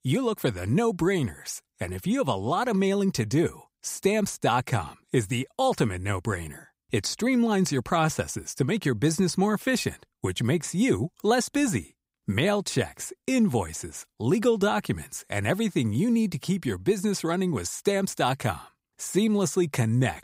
you look for the no brainers and if you have a lot of mailing to do stamps.com is the ultimate no brainer it streamlines your processes to make your business more efficient, which makes you less busy. Mail checks, invoices, legal documents, and everything you need to keep your business running with Stamps.com. Seamlessly